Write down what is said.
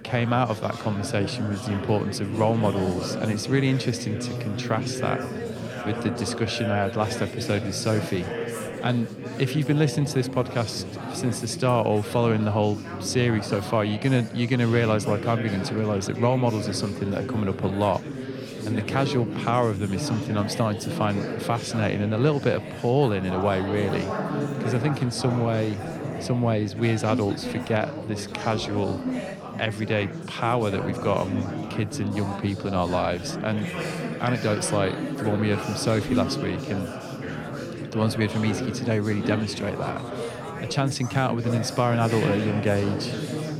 came out of that conversation was the importance of role models, and it's really interesting to contrast that with the discussion I had last episode with Sophie, and. If you've been listening to this podcast since the start or following the whole series so far, you're gonna you're gonna realise like I'm beginning to realise that role models is something that are coming up a lot, and the casual power of them is something I'm starting to find fascinating and a little bit appalling in a way, really, because I think in some way, some ways we as adults forget this casual, everyday power that we've got among kids and young people in our lives, and anecdotes like the one we heard from Sophie last week and. The ones we heard from Iski today really demonstrate that. A chance encounter with an inspiring adult at a young age,